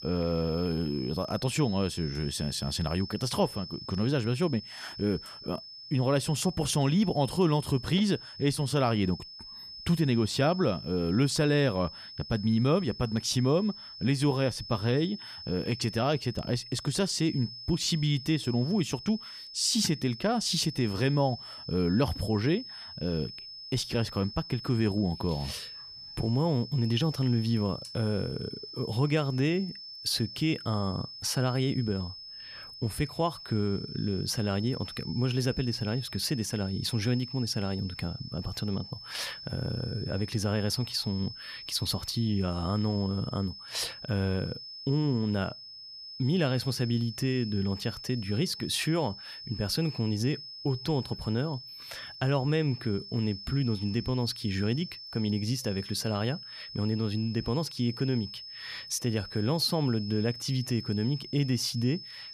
attention, c'est un, c'est un scénario catastrophe hein, que, que j'envisage bien sûr, mais euh, une relation 100% libre entre l'entreprise et son salarié. Donc tout est négociable, euh, le salaire, il n'y a pas de minimum, il n'y a pas de maximum, les horaires, c'est pareil, euh, etc., etc. Est-ce que ça, c'est une possibilité selon vous Et surtout, si c'était le cas, si c'était vraiment euh, leur projet, euh, est-ce qu'il reste quand même pas quelques verrous encore hein pour moi, on est déjà en train de le vivre. Euh, regardez ce qu'est un salarié Uber. On fait croire que le salarié, en tout cas, moi je les appelle des salariés parce que c'est des salariés. Ils sont juridiquement des salariés, en tout cas, à partir de maintenant. Euh, avec les arrêts récents qui sont, qui sont sortis à un an, euh, un an. Euh, on a mis la responsabilité de l'entièreté du risque sur une personne qu'on disait auto-entrepreneur, alors même qu'on n'est plus dans une dépendance qui est juridique, comme il existe avec le salariat, mais on est dans une dépendance qui est économique. C'est-à-dire que l'ensemble de l'activité économique est décidé